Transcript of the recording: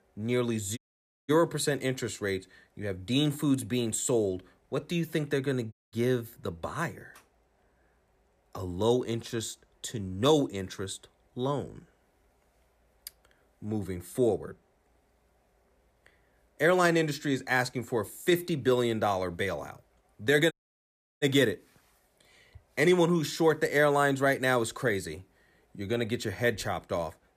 nearly 0% interest rates. You have Dean Foods being sold. What do you think they're going to give the buyer? A low interest to no interest loan moving forward. Airline industry is asking for a fifty billion dollar bailout. They're gonna get it. Anyone who's short the airlines right now is crazy. You're gonna get your head chopped off.